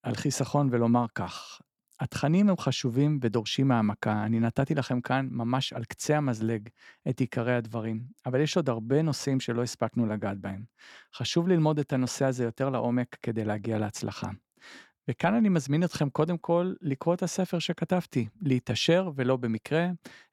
על חיסכון ולומר כך, התכנים הם חשובים ודורשים העמקה, אני נתתי לכם כאן ממש על קצה המזלג את עיקרי הדברים, אבל יש עוד הרבה נושאים שלא הספקנו לגעת בהם. חשוב ללמוד את הנושא הזה יותר לעומק כדי להגיע להצלחה. וכאן אני מזמין אתכם קודם כל לקרוא את הספר שכתבתי, להתעשר ולא במקרה,